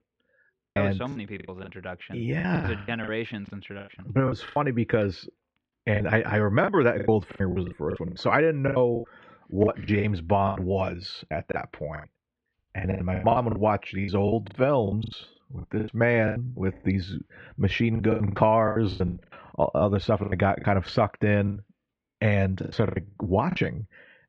And, that was so many people's introduction. Yeah, it was a generation's introduction. But it was funny because, and I, I remember that Goldfinger was the first one. So I didn't know what James Bond was at that point. And then my mom would watch these old films. With this man with these machine gun cars and all other stuff and I got kind of sucked in and I started watching.